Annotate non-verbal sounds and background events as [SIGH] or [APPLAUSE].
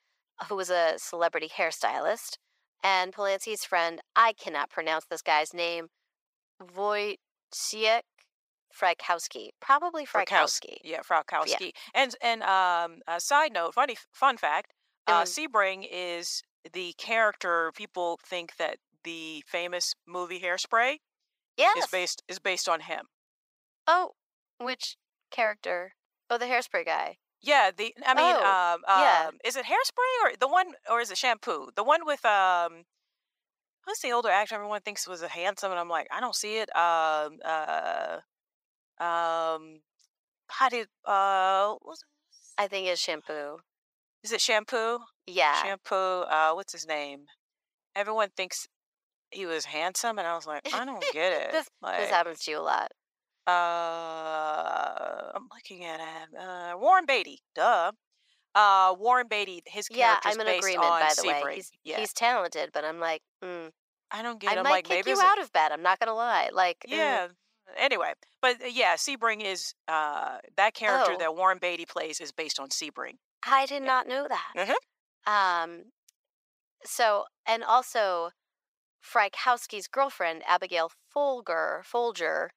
who was a celebrity hairstylist, and Polanski's friend, I cannot pronounce this guy's name, Voit. Frykowski. probably Frykowski. Frykowski. Yeah, Frykowski. Yeah. And and um, uh, side note, funny fun fact: uh mm-hmm. Sebring is the character people think that the famous movie hairspray, yes. is based is based on him. Oh, which character? Oh, the hairspray guy. Yeah, the I mean, oh, um, um yeah. is it hairspray or the one or is it shampoo? The one with um, who's the older actor? Everyone thinks it was a handsome, and I'm like, I don't see it. Um, uh. Um, how do, uh What's I think it's shampoo. Is it shampoo? Yeah, shampoo. Uh, what's his name? Everyone thinks he was handsome, and I was like, I don't get it. [LAUGHS] this, like, this happens to you a lot. Uh, I'm looking at him. Uh, Warren Beatty. Duh. Uh, Warren Beatty. His character is based on Yeah, I'm in agreement. By the Seabury. way, he's, yeah. he's talented, but I'm like, mm, I don't get I it. I'm might like, kick maybe you out like, of bed. I'm not gonna lie. Like, yeah. Mm. Anyway, but yeah, Sebring is uh, that character oh. that Warren Beatty plays is based on Sebring. I did yeah. not know that. Mm-hmm. Um, so, and also, Frykowski's girlfriend, Abigail Folger, Folger,